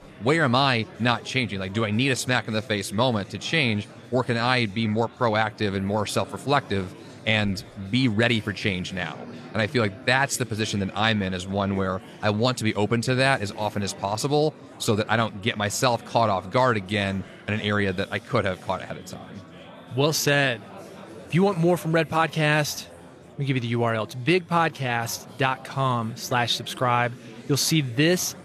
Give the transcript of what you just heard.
where am I not changing? Like, do I need a smack in the face moment to change, or can I be more proactive and more self reflective and be ready for change now? And I feel like that's the position that I'm in, is one where I want to be open to that as often as possible so that I don't get myself caught off guard again in an area that I could have caught ahead of time. Well said. If you want more from Red Podcast, let me give you the URL. It's bigpodcast.com slash subscribe. You'll see this